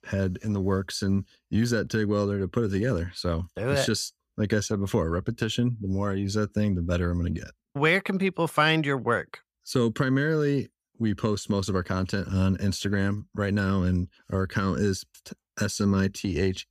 had in the works and use that tig welder to put it together so it's just like i said before repetition the more i use that thing the better i'm going to get where can people find your work so primarily we post most of our content on instagram right now and our account is t-